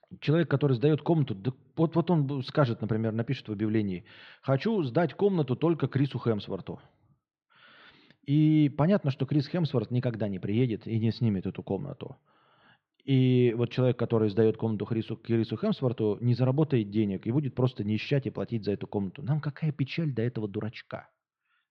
Человек, который сдает комнату, да вот, вот он скажет, например, напишет в объявлении, хочу сдать комнату только Крису Хемсворту. И понятно, что Крис Хемсворт никогда не приедет и не снимет эту комнату. И вот человек, который сдает комнату Хрису, Крису Хемсворту, не заработает денег и будет просто нищать и платить за эту комнату. Нам какая печаль до этого дурачка.